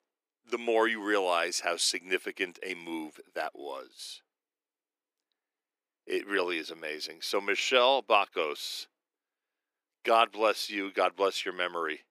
the more you realize how significant a move that was. It really is amazing. So, Michelle Bacos, God bless you. God bless your memory.